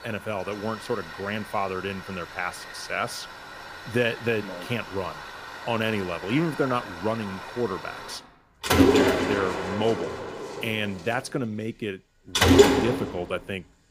NFL that weren't sort of grandfathered in from their past success that that right. can't run on any level even if they're not running quarterbacks you know they're they're mobile and that's going to make it really difficult i think